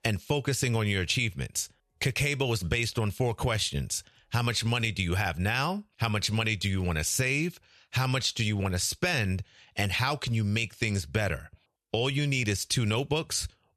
and focusing on your achievements. Kakebo was based on four questions. How much money do you have now? How much money do you want to save? How much do you want to spend? And how can you make things better? All you need is two notebooks